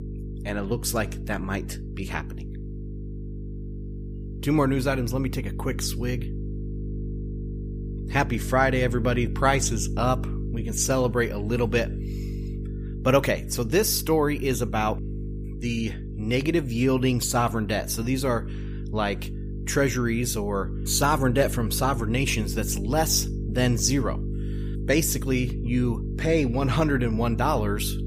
And it looks like that might be happening. Two more news items. Let me take a quick swig. Happy Friday, everybody. Price is up. We can celebrate a little bit. But okay, so this story is about the negative yielding sovereign debt. So these are. Like treasuries or sovereign debt from sovereign nations, that's less than zero. Basically, you pay one hundred and one dollars